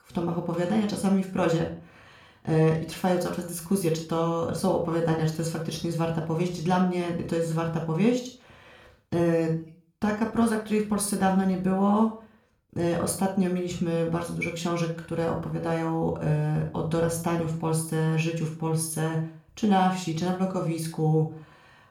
w tomach opowiadania, czasami w prozie. I trwają cały czas dyskusje, czy to są opowiadania, czy to jest faktycznie zwarta powieść. Dla mnie to jest zwarta powieść taka proza, której w Polsce dawno nie było. Ostatnio mieliśmy bardzo dużo książek, które opowiadają o dorastaniu w Polsce, życiu w Polsce, czy na wsi, czy na blokowisku.